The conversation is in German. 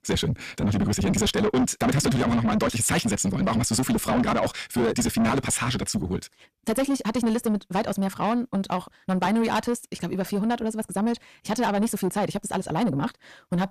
Sehr schön. Dann noch liebe Grüße hier an dieser Stelle und damit hast du natürlich auch noch mal ein deutliches Zeichen setzen wollen. Warum hast du so viele Frauen gerade auch für diese finale Passage dazu geholt? Tatsächlich hatte ich eine Liste mit weitaus mehr Frauen und auch non-binary Artists, ich glaube über 400 oder sowas gesammelt. Ich hatte da aber nicht so viel Zeit. Ich habe das alles alleine gemacht und habe